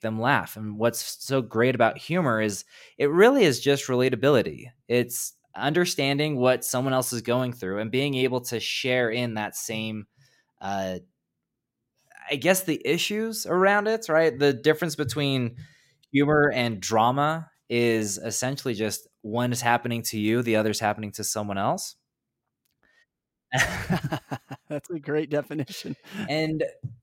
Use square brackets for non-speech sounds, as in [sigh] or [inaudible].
them laugh. And what's so great about humor is it really is just relatability. It's understanding what someone else is going through and being able to share in that same, uh, I guess, the issues around it, right? The difference between humor and drama is essentially just one is happening to you, the other is happening to someone else. [laughs] [laughs] That's a great definition. And